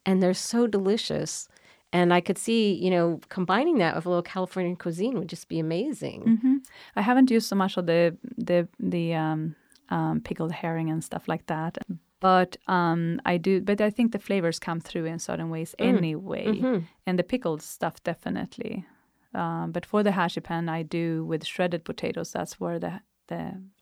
And they're so delicious. And I could see, you know, combining that with a little Californian cuisine would just be amazing. Mm-hmm. I haven't used so much of the, the, the um, um, pickled herring and stuff like that. Mm-hmm. But um, I do, but I think the flavors come through in certain ways anyway, mm. mm-hmm. and the pickled stuff definitely. Uh, but for the hashipan, I do with shredded potatoes. That's where the the